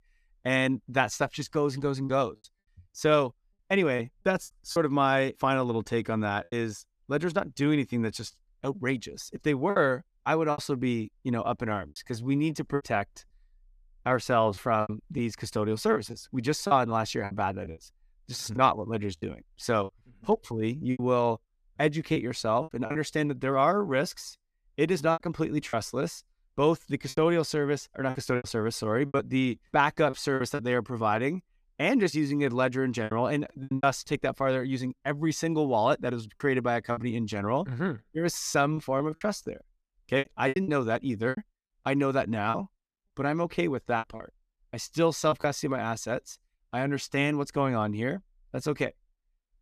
And that stuff just goes and goes and goes. So anyway, that's sort of my final little take on that is ledger's not doing anything that's just outrageous. If they were, I would also be, you know, up in arms because we need to protect ourselves from these custodial services. We just saw in the last year how bad that is. This is not what ledger's doing. So hopefully you will educate yourself and understand that there are risks. It is not completely trustless, both the custodial service or not custodial service, sorry, but the backup service that they are providing and just using a ledger in general. And then, thus, take that farther using every single wallet that is created by a company in general. Mm-hmm. There is some form of trust there. Okay. I didn't know that either. I know that now, but I'm okay with that part. I still self custody my assets. I understand what's going on here. That's okay.